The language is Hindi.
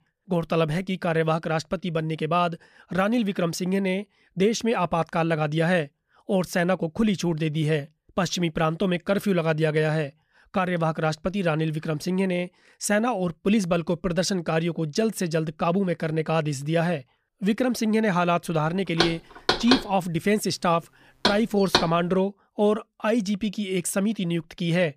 गौरतलब है कि कार्यवाहक राष्ट्रपति बनने के बाद रानिल विक्रम सिंह ने देश में आपातकाल लगा दिया है और सेना को खुली छूट दे दी है पश्चिमी प्रांतों में कर्फ्यू लगा दिया गया है कार्यवाहक राष्ट्रपति रानिल विक्रम सिंह ने सेना और पुलिस बल को प्रदर्शनकारियों को जल्द से जल्द काबू में करने का आदेश दिया है विक्रम सिंह ने हालात सुधारने के लिए chief of defence staff try force कमांडरों और आईजीपी की एक समिति नियुक्त की है